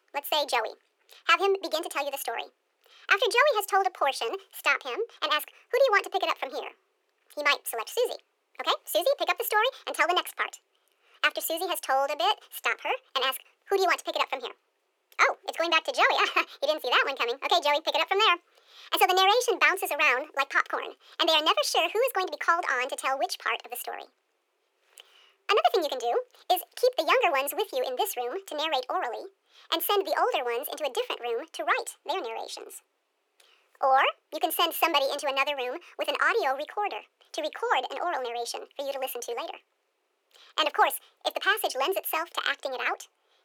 let's say Joey. Have him begin to tell you the story. After Joey has told a portion, stop him and ask, Who do you want to pick it up from here? He might select Susie. Okay, Susie, pick up the story and tell the next part. After Susie has told a bit, stop her and ask, who do you want to pick it up from here? Oh, it's going back to Joey. he didn't see that one coming. OK, Joey, pick it up from there. And so the narration bounces around like popcorn, and they are never sure who is going to be called on to tell which part of the story. Another thing you can do is keep the younger ones with you in this room to narrate orally, and send the older ones into a different room to write their narrations. Or you can send somebody into another room with an audio recorder to record an oral narration for you to listen to later. And of course, if the passage lends itself to acting it out,